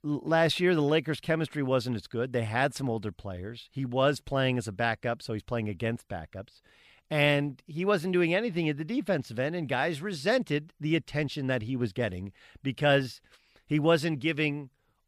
last year the Lakers' chemistry wasn't as good. They had some older players. He was playing as a backup, so he's playing against backups, and he wasn't doing anything at the defensive end. And guys resented the attention that he was getting because. He wasn't giving